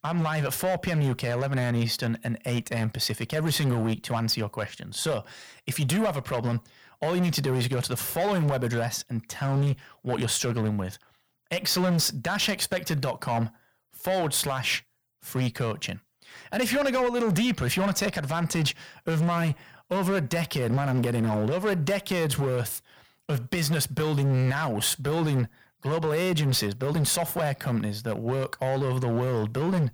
I'm live at 4 pm UK, 11 am Eastern, and 8 am Pacific every single week to answer your questions. So if you do have a problem, all you need to do is go to the following web address and tell me what you're struggling with Excellence Expected.com forward slash free coaching. And if you want to go a little deeper, if you want to take advantage of my over a decade, man, I'm getting old, over a decade's worth of business building now, building. Global agencies, building software companies that work all over the world, building